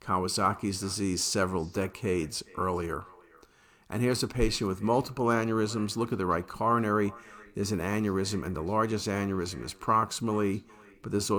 Kawasaki's disease several decades earlier. And here's a patient with multiple aneurysms. Look at the right coronary. There's an aneurysm, and the largest aneurysm is proximally, but there's